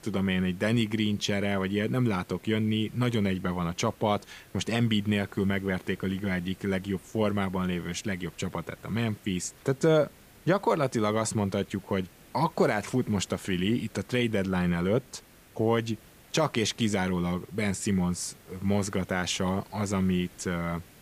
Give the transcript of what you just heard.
tudom én, egy Danny Green csere, vagy ilyet nem látok jönni, nagyon egybe van a csapat, most Embiid nélkül megverték a Liga egyik legjobb formában lévő és legjobb csapatát a Memphis. Tehát uh, gyakorlatilag azt mondhatjuk, hogy akkor átfut most a Fili, itt a Trade Deadline előtt, hogy csak és kizárólag Ben Simons mozgatása az, amit. Uh,